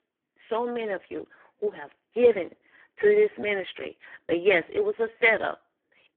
so many of you who have given to this ministry. But yes, it was a setup